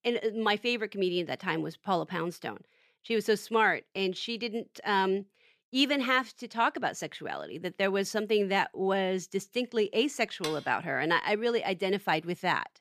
and my favorite comedian at that time was Paula Poundstone. She was so smart, and she didn't. Um, even have to talk about sexuality, that there was something that was distinctly asexual about her. And I, I really identified with that.